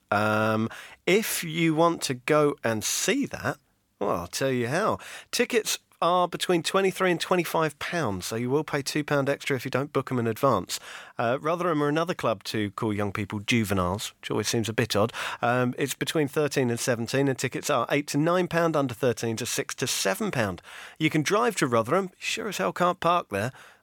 Um, if you want to go and see that, well, i'll tell you how. tickets are between 23 and £25 pounds, so you will pay £2 pound extra if you don't book them in advance uh, rotherham are another club to call young people juveniles which always seems a bit odd um, it's between 13 and 17 and tickets are 8 to £9 pound under 13 to 6 to £7 pound. you can drive to rotherham sure as hell can't park there